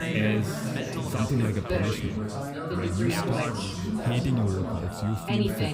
as something like a punishment all right you start hating your workouts you feel